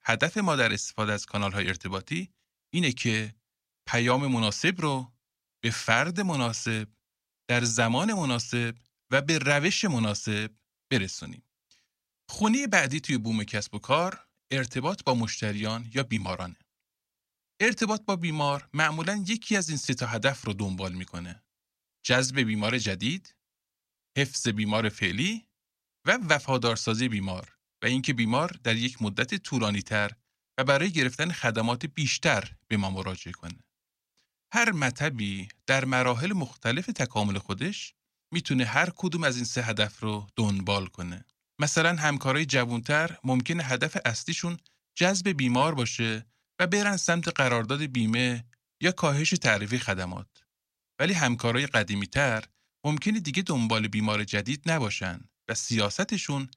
هدف ما در استفاده از کانال های ارتباطی اینه که پیام مناسب رو به فرد مناسب در زمان مناسب و به روش مناسب برسونیم. خونه بعدی توی بوم کسب و کار ارتباط با مشتریان یا بیمارانه. ارتباط با بیمار معمولا یکی از این سه تا هدف رو دنبال می‌کنه جذب بیمار جدید حفظ بیمار فعلی و وفادارسازی بیمار و اینکه بیمار در یک مدت تر و برای گرفتن خدمات بیشتر به ما مراجعه کنه هر مطبی در مراحل مختلف تکامل خودش می‌تونه هر کدوم از این سه هدف رو دنبال کنه مثلا همکارای جوان‌تر ممکن هدف اصلیشون جذب بیمار باشه و برن سمت قرارداد بیمه یا کاهش تعریفی خدمات. ولی همکارای قدیمی تر ممکنه دیگه دنبال بیمار جدید نباشن و سیاستشون